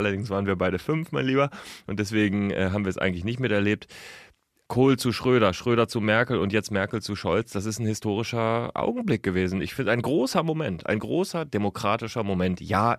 waren wir beide fünf, mein Lieber. Und deswegen haben wir es eigentlich nicht miterlebt. Kohl zu Schröder, Schröder zu Merkel und jetzt Merkel zu Scholz, das ist ein historischer Augenblick gewesen. Ich finde, ein großer Moment, ein großer demokratischer Moment. Ja,